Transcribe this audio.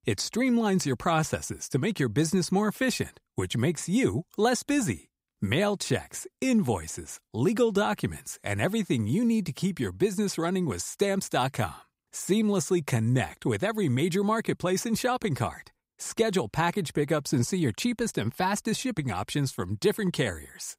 It streamlines your processes to make your business more efficient, which makes you less busy. Mail checks, invoices, legal documents, and everything you need to keep your business running with Stamps.com seamlessly connect with every major marketplace and shopping cart. Schedule package pickups and see your cheapest and fastest shipping options from different carriers.